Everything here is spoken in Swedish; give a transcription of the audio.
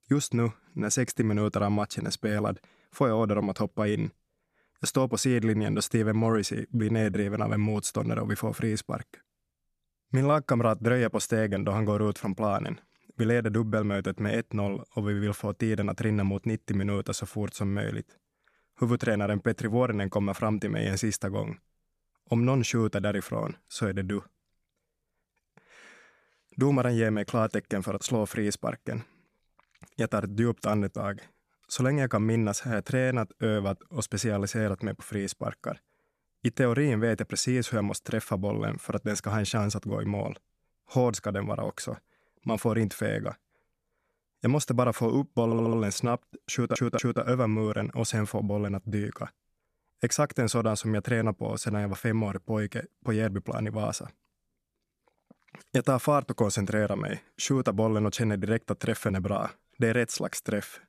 Just nu, när 60 minuter av matchen är spelad, får jag order om att hoppa in. Jag står på sidlinjen då Steven Morrissey blir neddriven av en motståndare och vi får frispark. Min lagkamrat dröjer på stegen då han går ut från planen. Vi leder dubbelmötet med 1-0 och vi vill få tiden att rinna mot 90 minuter så fort som möjligt. Huvudtränaren Petri Vuorinen kommer fram till mig en sista gång. Om någon skjuter därifrån, så är det du. Domaren ger mig klartecken för att slå frisparken. Jag tar ett djupt andetag. Så länge jag kan minnas har jag tränat, övat och specialiserat mig på frisparkar. I teorin vet jag precis hur jag måste träffa bollen för att den ska ha en chans att gå i mål. Hård ska den vara också. Man får inte fega. Jag måste bara få upp bollen snabbt, skjuta över muren och sen få bollen att dyka. Exakt en sådan som jag tränar på sedan jag var femårig pojke på, på Järbyplan i Vasa. Jag tar fart och koncentrerar mig, skjuta bollen och känner direkt att träffen är bra. Det är rätt slags träff.